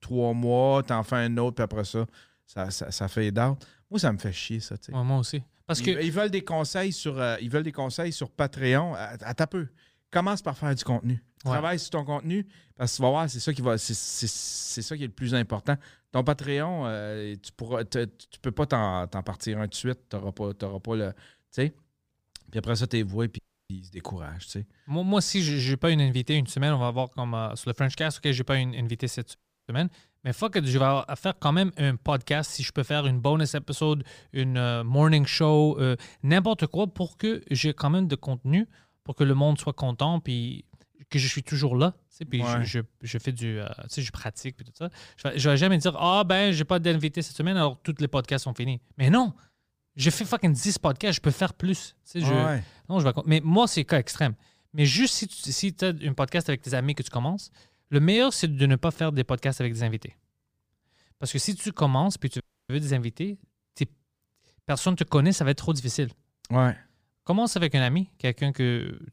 trois mois, tu en fais un autre, puis après ça, ça, ça, ça fait d'autres. Moi, ça me fait chier, ça. Ouais, moi aussi. Parce ils, que... ils, veulent des conseils sur, ils veulent des conseils sur Patreon. À, à ta peu. Commence par faire du contenu. Ouais. Travaille sur ton contenu, parce que tu vas voir, c'est ça qui, va, c'est, c'est, c'est ça qui est le plus important. Ton Patreon, euh, tu ne peux pas t'en, t'en partir un de suite. Tu n'auras pas, pas le. Tu sais? Puis après ça, tu es vois et il se sais. Moi, si je n'ai pas une invitée une semaine, on va voir euh, sur le Frenchcast, OK, je n'ai pas une invitée cette semaine. Mais faut que je vais avoir à faire quand même un podcast. Si je peux faire une bonus épisode, une euh, morning show, euh, n'importe quoi pour que j'ai quand même de contenu, pour que le monde soit content puis que je suis toujours là puis ouais. je, je, je fais du… Euh, tu sais, je pratique puis tout ça. Je, je vais jamais dire « Ah oh, ben, j'ai pas d'invité cette semaine, alors tous les podcasts sont finis. » Mais non! Je fais fucking 10 podcasts, je peux faire plus. Ouais. je… Non, je vais, mais moi, c'est le cas extrême. Mais juste si tu si as un podcast avec tes amis que tu commences, le meilleur, c'est de ne pas faire des podcasts avec des invités. Parce que si tu commences puis tu veux des invités, personne ne te connaît, ça va être trop difficile. Ouais. Commence avec un ami, quelqu'un que